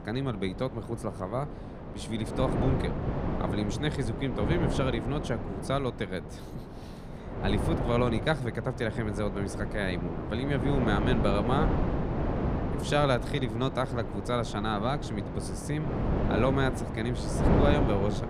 על בעיטות מחוץ לחווה בשביל לפתוח בונקר. אבל עם שני חיזוקים טובים, אפשר לבנות שהקבוצה לא תרד. אליפות כבר לא ניקח, וכתבתי לכם את זה עוד במשחקי האימון. אבל אם יביאו מאמן ברמה, אפשר להתחיל לבנות אחלה קבוצה לשנה הבאה, כשמתבוססים על לא מעט שחקנים שישחקו היום,